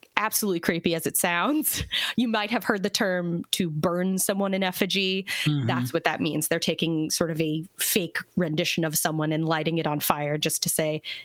absolutely creepy as it sounds you might have heard the term to burn someone in effigy mm-hmm. that's what that means they're taking sort of a fake rendition of someone and lighting it on fire just to say